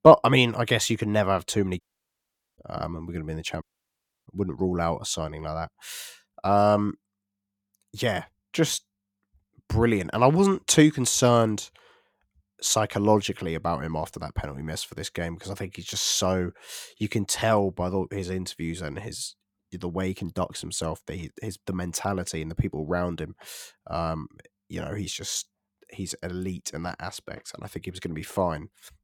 but I mean I guess you can never have too many Um and we're going to be in the Champions I wouldn't rule out a signing like that. Um yeah, just brilliant. And I wasn't too concerned psychologically about him after that penalty miss for this game because I think he's just so you can tell by the his interviews and his the way he conducts himself, the, his, the mentality and the people around him. Um you know, he's just He's elite in that aspect, and I think he was going to be fine